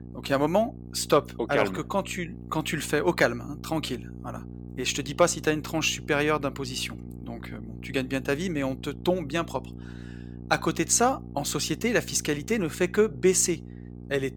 il y a un moment, stop, au alors calme. que quand tu, quand tu le fais au calme, hein, tranquille, voilà. Et je ne te dis pas si tu as une tranche supérieure d'imposition. Donc, bon, tu gagnes bien ta vie, mais on te tombe bien propre. À côté de ça, en société, la fiscalité ne fait que baisser. Elle